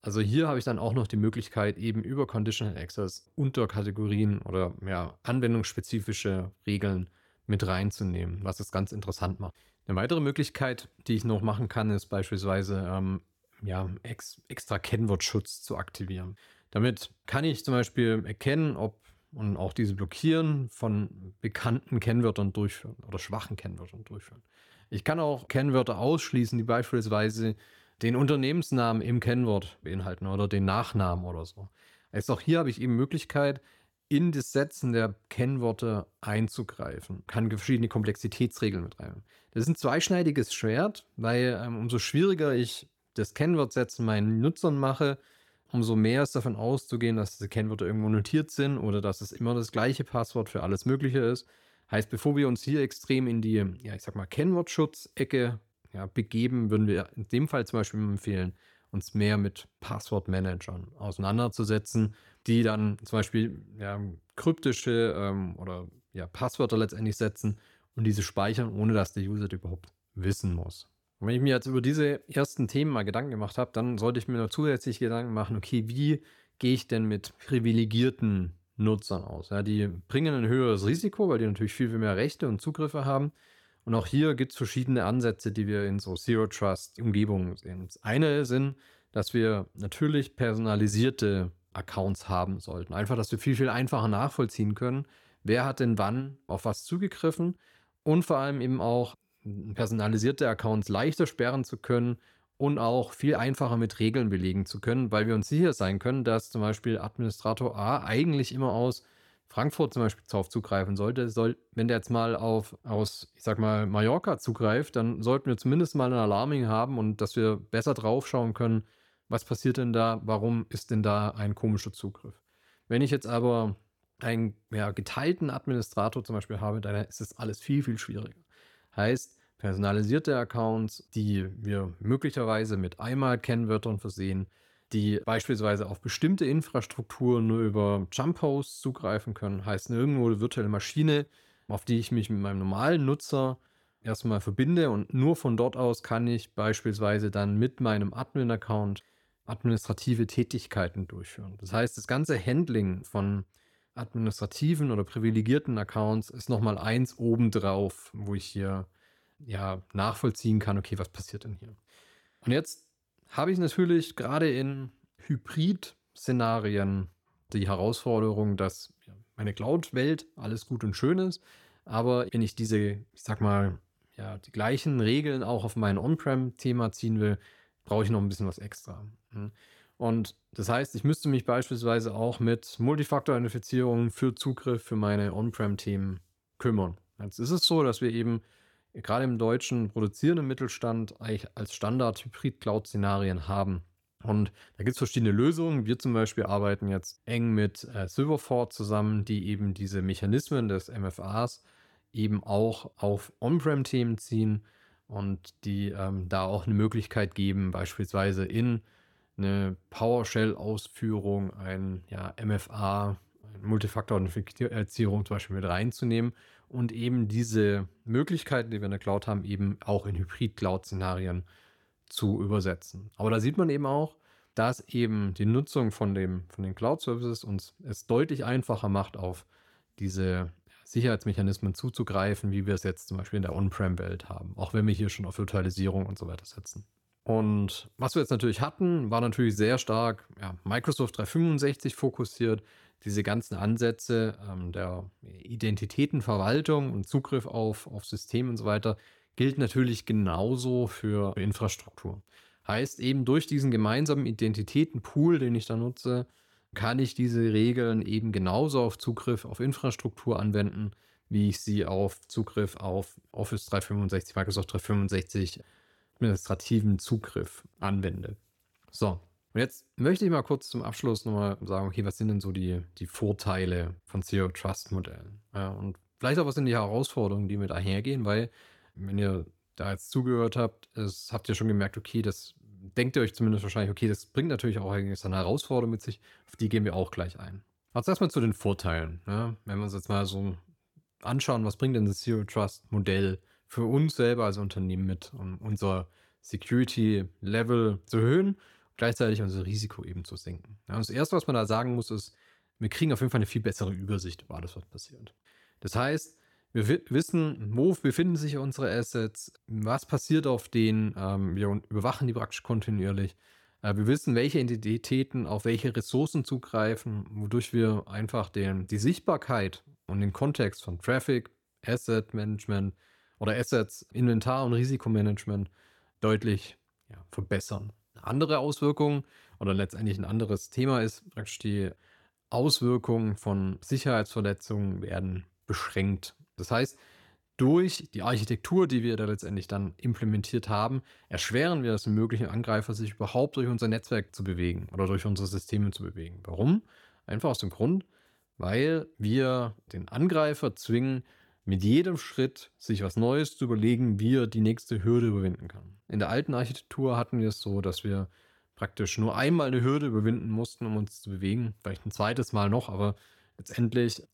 Also, hier habe ich dann auch noch die Möglichkeit, eben über Conditional Access Unterkategorien oder ja, anwendungsspezifische Regeln mit reinzunehmen, was das ganz interessant macht. Eine weitere Möglichkeit, die ich noch machen kann, ist beispielsweise ähm, ja extra Kennwortschutz zu aktivieren. Damit kann ich zum Beispiel erkennen, ob und auch diese Blockieren von bekannten Kennwörtern durchführen oder schwachen Kennwörtern durchführen. Ich kann auch Kennwörter ausschließen, die beispielsweise den Unternehmensnamen im Kennwort beinhalten oder den Nachnamen oder so. Heißt also auch hier habe ich eben Möglichkeit, in das Setzen der Kennworte einzugreifen. Ich kann verschiedene Komplexitätsregeln mit reinigen. Das ist ein zweischneidiges Schwert, weil umso schwieriger ich das Kennwortsetzen setzen, meinen Nutzern mache, umso mehr ist davon auszugehen, dass diese Kennworte irgendwo notiert sind oder dass es immer das gleiche Passwort für alles Mögliche ist. Heißt, bevor wir uns hier extrem in die, ja, ich sag mal, Kennwortschutzecke ja, begeben würden wir in dem Fall zum Beispiel empfehlen, uns mehr mit Passwortmanagern auseinanderzusetzen, die dann zum Beispiel ja, kryptische ähm, oder ja, Passwörter letztendlich setzen und diese speichern, ohne dass der User die überhaupt wissen muss. Und wenn ich mir jetzt über diese ersten Themen mal Gedanken gemacht habe, dann sollte ich mir noch zusätzlich Gedanken machen, okay, wie gehe ich denn mit privilegierten Nutzern aus? Ja, die bringen ein höheres Risiko, weil die natürlich viel, viel mehr Rechte und Zugriffe haben. Und auch hier gibt es verschiedene Ansätze, die wir in so Zero Trust-Umgebungen sehen. Das eine sind, dass wir natürlich personalisierte Accounts haben sollten. Einfach, dass wir viel viel einfacher nachvollziehen können, wer hat denn wann auf was zugegriffen und vor allem eben auch personalisierte Accounts leichter sperren zu können und auch viel einfacher mit Regeln belegen zu können, weil wir uns sicher sein können, dass zum Beispiel Administrator A eigentlich immer aus Frankfurt zum Beispiel darauf zugreifen sollte, soll, wenn der jetzt mal auf, aus, ich sag mal, Mallorca zugreift, dann sollten wir zumindest mal ein Alarming haben und dass wir besser drauf schauen können, was passiert denn da, warum ist denn da ein komischer Zugriff. Wenn ich jetzt aber einen ja, geteilten Administrator zum Beispiel habe, dann ist das alles viel, viel schwieriger. Heißt, personalisierte Accounts, die wir möglicherweise mit einmal Kennwörtern versehen, die beispielsweise auf bestimmte Infrastrukturen nur über Host zugreifen können, heißt eine irgendwo virtuelle Maschine, auf die ich mich mit meinem normalen Nutzer erstmal verbinde und nur von dort aus kann ich beispielsweise dann mit meinem Admin-Account administrative Tätigkeiten durchführen. Das heißt, das ganze Handling von administrativen oder privilegierten Accounts ist nochmal eins obendrauf, wo ich hier ja, nachvollziehen kann, okay, was passiert denn hier? Und jetzt habe ich natürlich gerade in Hybrid-Szenarien die Herausforderung, dass meine Cloud-Welt alles gut und schön ist, aber wenn ich diese, ich sag mal, ja, die gleichen Regeln auch auf mein On-Prem-Thema ziehen will, brauche ich noch ein bisschen was extra. Und das heißt, ich müsste mich beispielsweise auch mit multifaktor authentifizierung für Zugriff für meine On-Prem-Themen kümmern. Jetzt ist es ist so, dass wir eben gerade im deutschen produzierenden Mittelstand eigentlich als Standard Hybrid-Cloud-Szenarien haben. Und da gibt es verschiedene Lösungen. Wir zum Beispiel arbeiten jetzt eng mit äh, Silverford zusammen, die eben diese Mechanismen des MFAs eben auch auf On-Prem-Themen ziehen und die ähm, da auch eine Möglichkeit geben, beispielsweise in eine PowerShell-Ausführung ein ja, MFA Multifaktor-Erziehung Fik- zum Beispiel mit reinzunehmen und eben diese Möglichkeiten, die wir in der Cloud haben, eben auch in Hybrid-Cloud-Szenarien zu übersetzen. Aber da sieht man eben auch, dass eben die Nutzung von, dem, von den Cloud-Services uns es deutlich einfacher macht, auf diese Sicherheitsmechanismen zuzugreifen, wie wir es jetzt zum Beispiel in der On-Prem-Welt haben, auch wenn wir hier schon auf Virtualisierung und so weiter setzen. Und was wir jetzt natürlich hatten, war natürlich sehr stark ja, Microsoft 365 fokussiert. Diese ganzen Ansätze ähm, der Identitätenverwaltung und Zugriff auf, auf System und so weiter gilt natürlich genauso für Infrastruktur. Heißt eben durch diesen gemeinsamen Identitätenpool, den ich da nutze, kann ich diese Regeln eben genauso auf Zugriff auf Infrastruktur anwenden, wie ich sie auf Zugriff auf Office 365, Microsoft 365 administrativen Zugriff anwende. So. Und jetzt möchte ich mal kurz zum Abschluss nochmal sagen, okay, was sind denn so die, die Vorteile von Zero Trust Modellen? Ja, und vielleicht auch, was sind die Herausforderungen, die mit dahergehen, weil wenn ihr da jetzt zugehört habt, es, habt ihr schon gemerkt, okay, das denkt ihr euch zumindest wahrscheinlich, okay, das bringt natürlich auch eine Herausforderung mit sich, auf die gehen wir auch gleich ein. Also erstmal zu den Vorteilen. Ja, wenn wir uns jetzt mal so anschauen, was bringt denn das Zero Trust Modell für uns selber als Unternehmen mit, um unser Security-Level zu erhöhen? gleichzeitig unser Risiko eben zu senken. Das Erste, was man da sagen muss, ist, wir kriegen auf jeden Fall eine viel bessere Übersicht über alles, was passiert. Das heißt, wir w- wissen, wo befinden sich unsere Assets, was passiert auf denen, ähm, wir überwachen die praktisch kontinuierlich, äh, wir wissen, welche Identitäten auf welche Ressourcen zugreifen, wodurch wir einfach den, die Sichtbarkeit und den Kontext von Traffic, Asset Management oder Assets Inventar und Risikomanagement deutlich ja, verbessern. Andere Auswirkungen oder letztendlich ein anderes Thema ist praktisch die Auswirkungen von Sicherheitsverletzungen werden beschränkt. Das heißt, durch die Architektur, die wir da letztendlich dann implementiert haben, erschweren wir es möglichen Angreifer, sich überhaupt durch unser Netzwerk zu bewegen oder durch unsere Systeme zu bewegen. Warum? Einfach aus dem Grund, weil wir den Angreifer zwingen, mit jedem Schritt sich was Neues zu überlegen, wie er die nächste Hürde überwinden kann. In der alten Architektur hatten wir es so, dass wir praktisch nur einmal eine Hürde überwinden mussten, um uns zu bewegen. Vielleicht ein zweites Mal noch, aber letztendlich